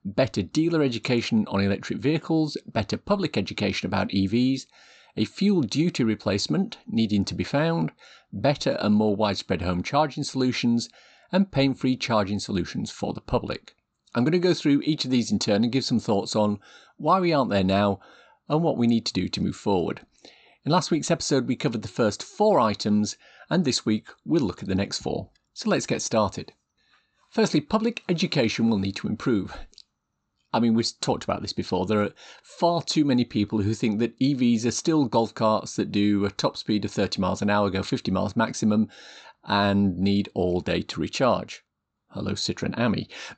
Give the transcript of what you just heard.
better dealer education on electric vehicles, better public education about EVs, a fuel duty replacement needing to be found, better and more widespread home charging solutions, and pain free charging solutions for the public. I'm going to go through each of these in turn and give some thoughts on why we aren't there now and what we need to do to move forward. In last week's episode, we covered the first four items, and this week we'll look at the next four. So let's get started. Firstly, public education will need to improve. I mean, we've talked about this before. There are far too many people who think that EVs are still golf carts that do a top speed of 30 miles an hour, go 50 miles maximum, and need all day to recharge. Hello, Citroen Ami.